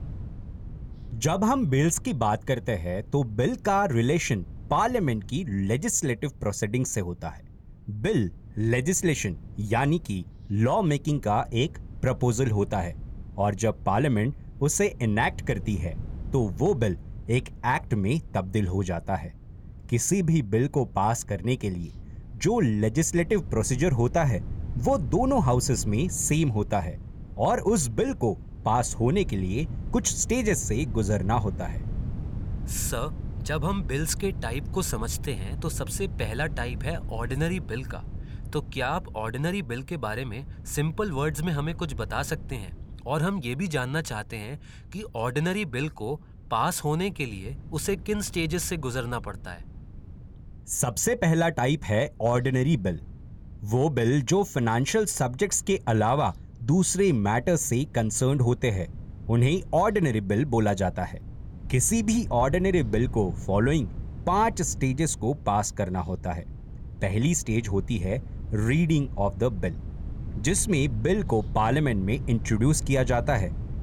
जब हम बिल्स की बात करते हैं तो बिल का रिलेशन पार्लियामेंट की लेजिस्लेटिव प्रोसीडिंग से होता है बिल लेजिस्लेशन यानी कि लॉ मेकिंग का एक प्रपोजल होता है और जब पार्लियामेंट उसे इनैक्ट करती है तो वो बिल एक एक्ट में तब्दील हो जाता है किसी भी बिल को पास करने के लिए जो लेजिस्लेटिव प्रोसीजर होता है वो दोनों हाउसेस में सेम होता है और उस बिल को पास होने के लिए कुछ स्टेजेस से गुजरना होता है सर जब हम बिल्स के टाइप को समझते हैं तो सबसे पहला टाइप है ऑर्डिनरी बिल का तो क्या आप ऑर्डिनरी बिल के बारे में सिंपल वर्ड्स में हमें कुछ बता सकते हैं और हम ये भी जानना चाहते हैं कि ऑर्डिनरी बिल को पास होने के लिए उसे किन स्टेजेस से गुजरना पड़ता है सबसे पहला टाइप है ऑर्डिनरी बिल वो बिल जो फाइनेंशियल सब्जेक्ट्स के अलावा दूसरे मैटर से कंसर्न होते हैं उन्हें ऑर्डिनरी बिल बोला जाता है किसी भी ऑर्डिनरी बिल को फॉलोइंग पांच स्टेजेस को पास करना होता है पहली स्टेज होती है रीडिंग ऑफ द बिल जिसमें बिल को पार्लियामेंट में इंट्रोड्यूस किया जाता है